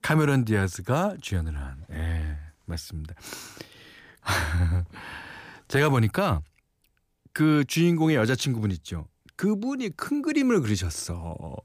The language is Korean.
카메론 디아스가 주연을 한. 예. 맞습니다. 제가 보니까 그 주인공의 여자친구분 있죠. 그분이 큰 그림을 그리셨어.